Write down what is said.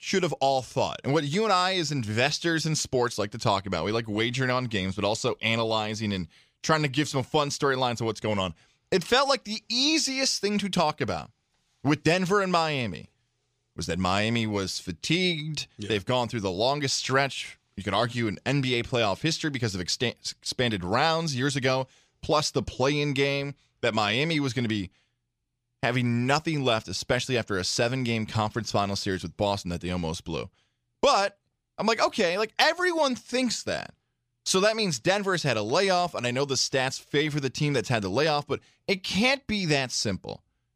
should have all thought, and what you and I, as investors in sports, like to talk about. We like wagering on games, but also analyzing and trying to give some fun storylines of what's going on. It felt like the easiest thing to talk about with Denver and Miami was that Miami was fatigued, yeah. they've gone through the longest stretch. You could argue an NBA playoff history because of expanded rounds years ago, plus the play in game that Miami was going to be having nothing left, especially after a seven game conference final series with Boston that they almost blew. But I'm like, okay, like everyone thinks that. So that means Denver has had a layoff, and I know the stats favor the team that's had the layoff, but it can't be that simple.